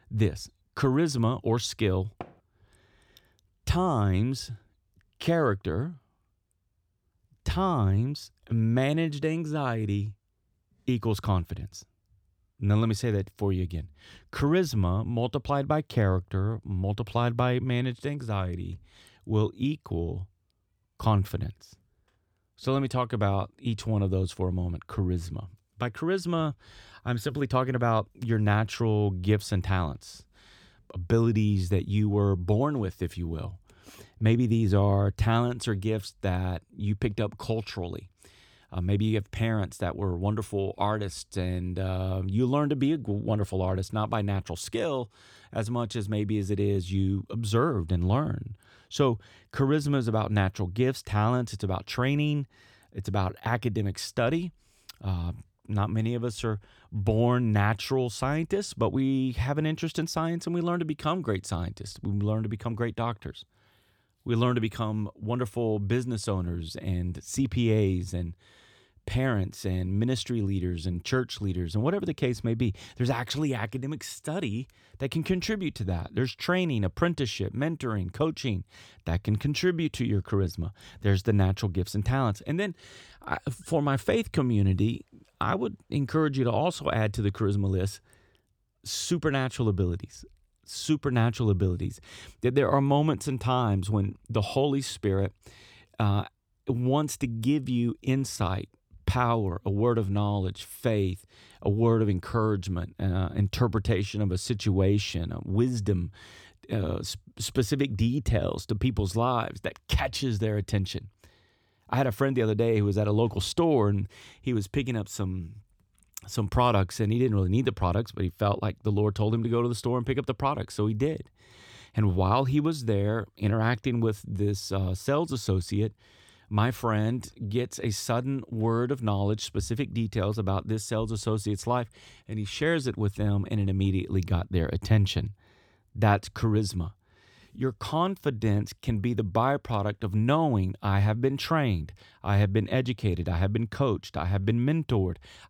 This charisma or skill times character times managed anxiety equals confidence. Now, let me say that for you again charisma multiplied by character multiplied by managed anxiety will equal confidence. So, let me talk about each one of those for a moment. Charisma. By charisma, I'm simply talking about your natural gifts and talents, abilities that you were born with, if you will. Maybe these are talents or gifts that you picked up culturally. Uh, maybe you have parents that were wonderful artists and uh, you learned to be a wonderful artist, not by natural skill as much as maybe as it is you observed and learned. So, charisma is about natural gifts, talents, it's about training, it's about academic study. Uh, not many of us are born natural scientists, but we have an interest in science and we learn to become great scientists. We learn to become great doctors. We learn to become wonderful business owners and CPAs and parents and ministry leaders and church leaders and whatever the case may be. There's actually academic study that can contribute to that. There's training, apprenticeship, mentoring, coaching that can contribute to your charisma. There's the natural gifts and talents. And then for my faith community, i would encourage you to also add to the charisma list supernatural abilities supernatural abilities that there are moments and times when the holy spirit uh, wants to give you insight power a word of knowledge faith a word of encouragement uh, interpretation of a situation a wisdom uh, sp- specific details to people's lives that catches their attention I had a friend the other day who was at a local store and he was picking up some, some products and he didn't really need the products, but he felt like the Lord told him to go to the store and pick up the products. So he did. And while he was there interacting with this uh, sales associate, my friend gets a sudden word of knowledge, specific details about this sales associate's life, and he shares it with them and it immediately got their attention. That's charisma. Your confidence can be the byproduct of knowing I have been trained, I have been educated, I have been coached, I have been mentored.